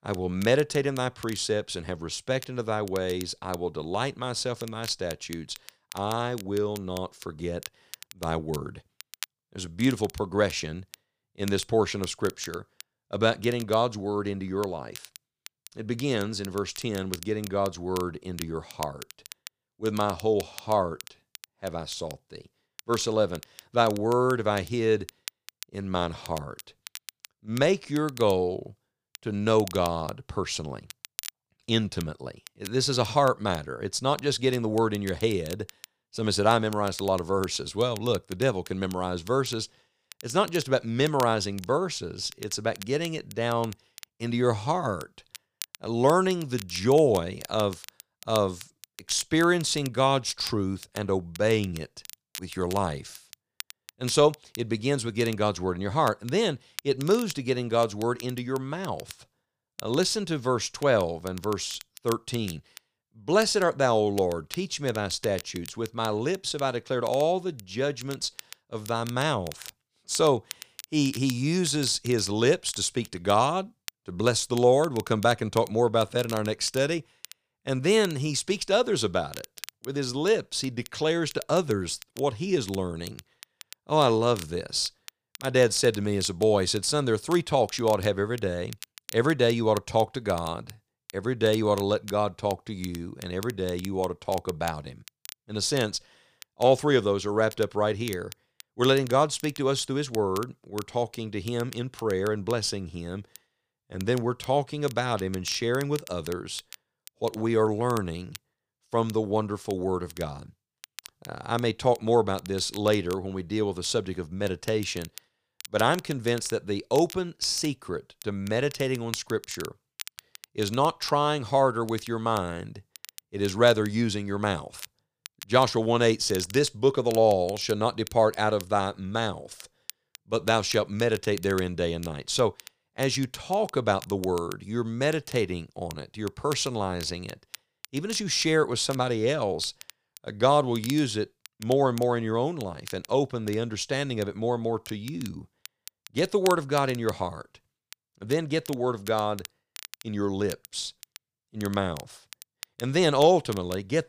I will meditate in thy precepts and have respect unto thy ways. I will delight myself in thy statutes. I will not forget thy word. There's a beautiful progression in this portion of Scripture about getting God's word into your life. It begins in verse 10 with getting God's word into your heart. With my whole heart have I sought thee. Verse 11, thy word have I hid in mine heart. Make your goal to know God personally, intimately. This is a heart matter, it's not just getting the word in your head. Somebody said, I memorized a lot of verses. Well, look, the devil can memorize verses. It's not just about memorizing verses, it's about getting it down into your heart, learning the joy of, of experiencing God's truth and obeying it with your life. And so it begins with getting God's word in your heart. And then it moves to getting God's word into your mouth. Now listen to verse 12 and verse 13. Blessed art thou, O Lord, teach me thy statutes. With my lips have I declared all the judgments of thy mouth. So he he uses his lips to speak to God, to bless the Lord. We'll come back and talk more about that in our next study. And then he speaks to others about it. With his lips, he declares to others what he is learning. Oh, I love this. My dad said to me as a boy, he said, Son, there are three talks you ought to have every day. Every day you ought to talk to God. Every day you ought to let God talk to you, and every day you ought to talk about Him. In a sense, all three of those are wrapped up right here. We're letting God speak to us through His Word. We're talking to Him in prayer and blessing Him. And then we're talking about Him and sharing with others what we are learning from the wonderful Word of God. Uh, I may talk more about this later when we deal with the subject of meditation, but I'm convinced that the open secret to meditating on Scripture. Is not trying harder with your mind, it is rather using your mouth. Joshua 1 8 says, This book of the law shall not depart out of thy mouth, but thou shalt meditate therein day and night. So as you talk about the word, you're meditating on it, you're personalizing it. Even as you share it with somebody else, God will use it more and more in your own life and open the understanding of it more and more to you. Get the word of God in your heart, then get the word of God. In your lips, in your mouth. And then ultimately, get